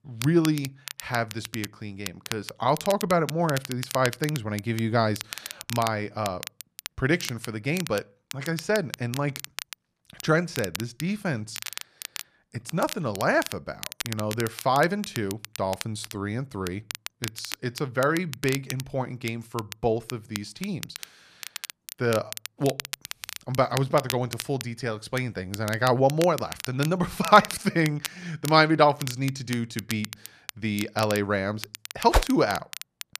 really have this be a clean game cuz I'll talk about it more after these five things when I give you guys my uh prediction for the game, but like I said and like Trent said, this defense it's nothing to laugh about. You know, they're 5 and 2, Dolphins 3 and 3. It's it's a very big important game for both of these teams. The well, I'm about, I was about to go into full detail explaining things, and I got one more left. And the number five thing the Miami Dolphins need to do to beat the L.A. Rams help Tua out.